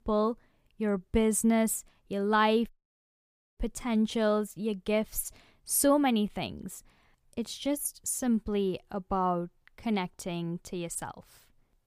your business, your life, potentials, your gifts, so many things. It's just simply about connecting to yourself.